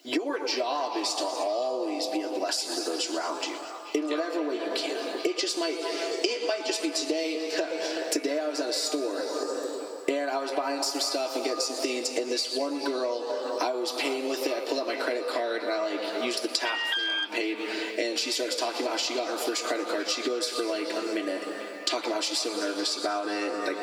your job is to always be a blessing to those around you in yeah. whatever way you can. It just might, it might just be today. Today, I was at a store and I was buying some stuff and getting some things. And this one girl, I was paying with it. I pulled out my credit card and I like used the tap thing and paid. And she starts talking about how she got her first credit card. She goes for like a minute talking about how she's so nervous about it and